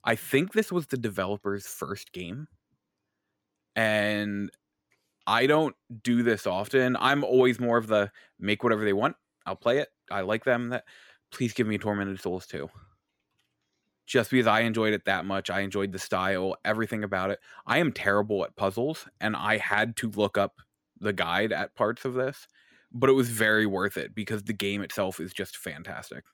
I think this was the developer's first game. And I don't do this often. I'm always more of the make whatever they want, I'll play it. I like them that please give me a Tormented Souls too. Just because I enjoyed it that much, I enjoyed the style, everything about it. I am terrible at puzzles and I had to look up the guide at parts of this, but it was very worth it because the game itself is just fantastic.